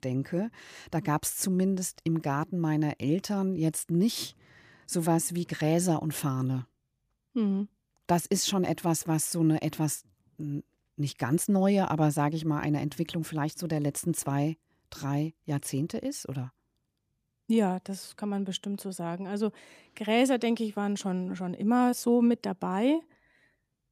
da gab es zumindest im Garten meiner Eltern jetzt nicht sowas wie Gräser und Farne. Mhm. Das ist schon etwas, was so eine etwas nicht ganz neue, aber sage ich mal, eine Entwicklung vielleicht so der letzten zwei, drei Jahrzehnte ist, oder? Ja, das kann man bestimmt so sagen. Also, Gräser, denke ich, waren schon, schon immer so mit dabei.